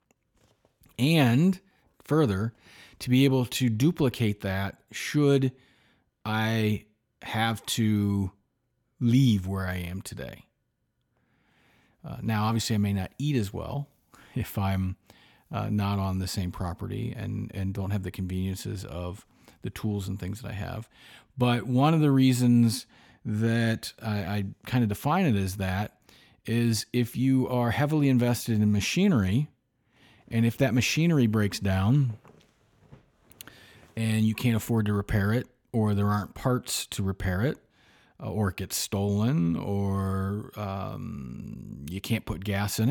And further, to be able to duplicate that should I have to leave where I am today. Uh, now, obviously, I may not eat as well if I'm uh, not on the same property and, and don't have the conveniences of the tools and things that I have. But one of the reasons that I, I kind of define it is that is if you are heavily invested in machinery and if that machinery breaks down and you can't afford to repair it or there aren't parts to repair it or it gets stolen or um, you can't put gas in